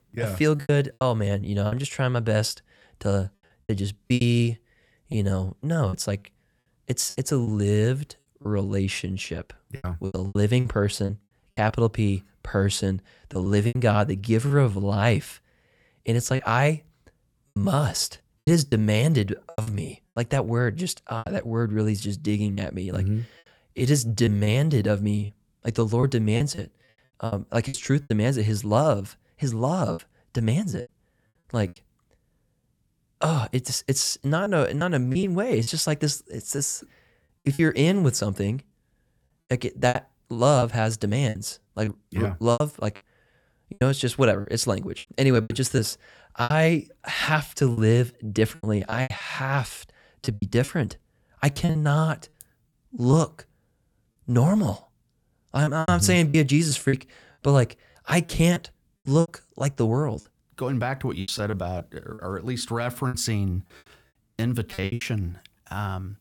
yeah. I feel good. Oh, man. You know, I'm just trying my best to. To just be, you know, no, it's like it's it's a lived relationship yeah, with a living person, capital P person, the living God, the giver of life. And it's like I must, it is demanded of me. Like that word, just uh, that word really is just digging at me. Like mm-hmm. it is demanded of me. Like the Lord demands it. Um, like his truth demands it, his love, his love demands it. Like. Oh, it's, it's not no, not in a mean way. It's just like this. It's this, if you're in with something like it, that love has demands, like yeah. r- love, like, you know, it's just whatever it's language anyway, but just this, I have to live differently. I have to be different. I cannot look normal. I'm, I'm mm-hmm. not saying be a Jesus freak, but like, I can't look like the world going back to what you said about or at least referencing invitation um,